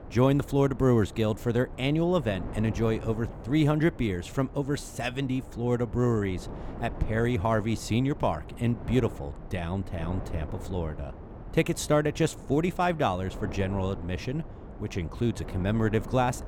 Join the Florida Brewers Guild for their annual event and enjoy over 300 beers from over 70 Florida breweries at Perry Harvey Senior Park in beautiful downtown Tampa, Florida. Tickets start at just $45 for general admission, which includes a commemorative glass